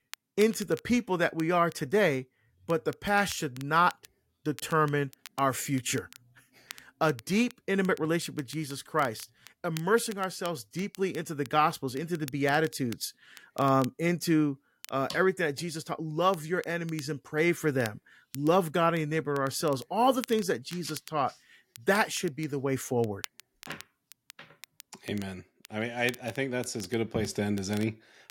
into the people that we are today? But the past should not determine our future. A deep, intimate relationship with Jesus Christ, immersing ourselves deeply into the gospels, into the Beatitudes, um, into uh, everything that Jesus taught love your enemies and pray for them, love God and your neighbor ourselves, all the things that Jesus taught, that should be the way forward. Amen. I mean, I, I think that's as good a place to end as any.